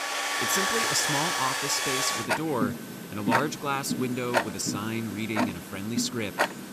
It's simply a small office space with a door and a large glass window with a sign reading in a friendly script,